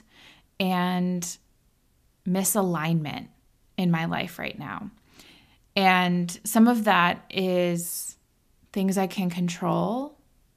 and. Misalignment in my life right now. And some of that is things I can control.